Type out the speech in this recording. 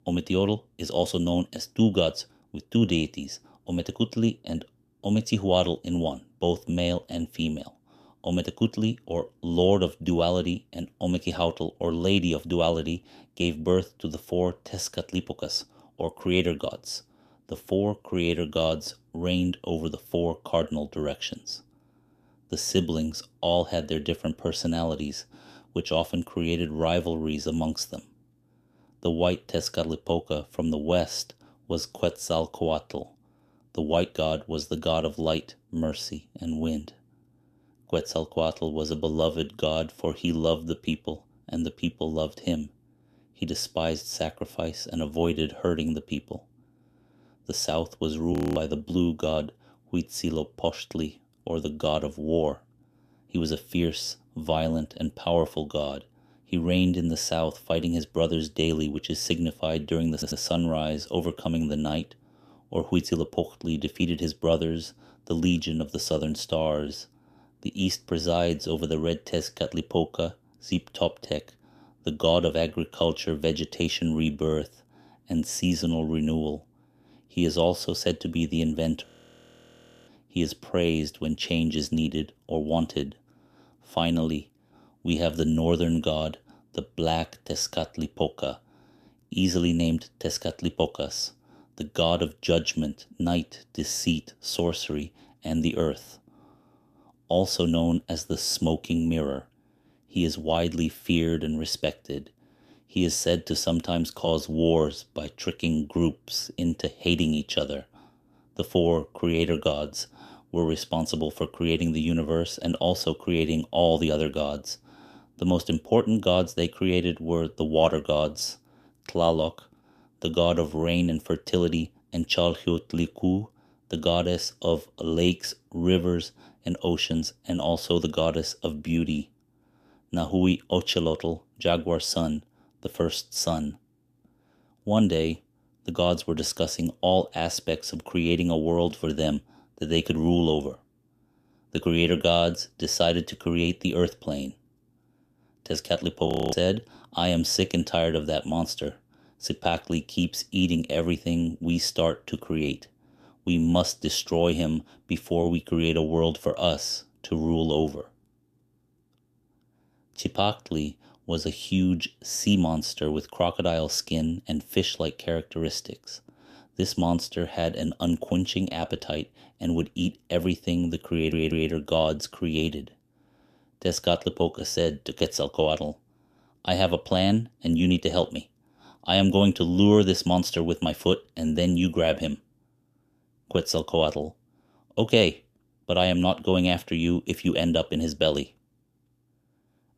Ometeotl is also known as two gods with two deities, Ometecutli and Ometzihuatl in one, both male and female. Ometecutli, or Lord of Duality, and Ometejautl, or Lady of Duality, gave birth to the four Tezcatlipocas, or Creator Gods. The four Creator Gods reigned over the four cardinal directions. The siblings all had their different personalities, which often created rivalries amongst them. The white Tezcatlipoca from the west was Quetzalcoatl. The white god was the god of light, mercy, and wind. Quetzalcoatl was a beloved god for he loved the people, and the people loved him. He despised sacrifice and avoided hurting the people. The south was ruled by the blue god Huitzilopochtli or the god of war. He was a fierce, violent, and powerful god. He reigned in the south fighting his brothers daily, which is signified during the sunrise, overcoming the night, or Huitzilopochtli defeated his brothers, the legion of the southern stars. The east presides over the Red Tezcatlipoca, Ziptoptek, the god of agriculture, vegetation, rebirth, and seasonal renewal. He is also said to be the inventor he is praised when change is needed or wanted. finally, we have the northern god, the black tezcatlipoca, easily named tezcatlipocas, the god of judgment, night, deceit, sorcery, and the earth. also known as the "smoking mirror," he is widely feared and respected. he is said to sometimes cause wars by tricking groups into hating each other the four creator gods were responsible for creating the universe and also creating all the other gods the most important gods they created were the water gods tlaloc the god of rain and fertility and Chalhutliku, the goddess of lakes rivers and oceans and also the goddess of beauty nahui ocelotl jaguar sun the first sun one day the gods were discussing all aspects of creating a world for them that they could rule over. The creator gods decided to create the earth plane. Tezcatlipoca said, I am sick and tired of that monster. Cipactli keeps eating everything we start to create. We must destroy him before we create a world for us to rule over. Zipaktli was a huge sea monster with crocodile skin and fish like characteristics. This monster had an unquenching appetite and would eat everything the creator gods created. Tezcatlipoca said to Quetzalcoatl, I have a plan, and you need to help me. I am going to lure this monster with my foot, and then you grab him. Quetzalcoatl, OK, but I am not going after you if you end up in his belly.